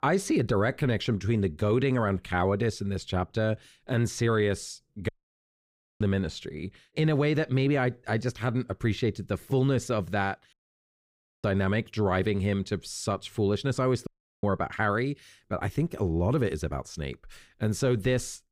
I see a direct connection between the goading around cowardice in this chapter and serious going the ministry in a way that maybe i I just hadn't appreciated the fullness of that dynamic driving him to such foolishness. I always thought more about Harry, but I think a lot of it is about Snape. And so this